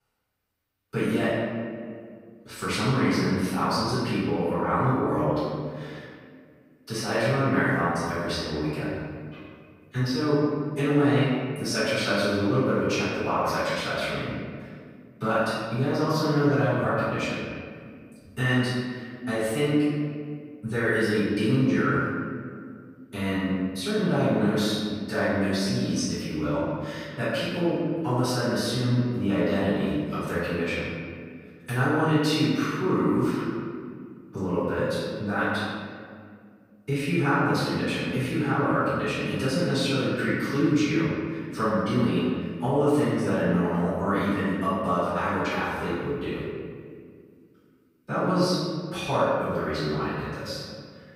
But yet, for some reason, thousands of people around the world decide to run marathons every single weekend. And so, in a way, this exercise was a little bit of a check the box exercise for me. But you guys also know that I have a heart condition. And I think there is a danger in certain diagnose, diagnoses, if you will, that people all of a sudden assume the identity of their condition. And I wanted to prove a little bit that. If you have this condition, if you have a heart condition, it doesn't necessarily preclude you from doing all the things that a normal or even above average athlete would do. That was part of the reason why I did this.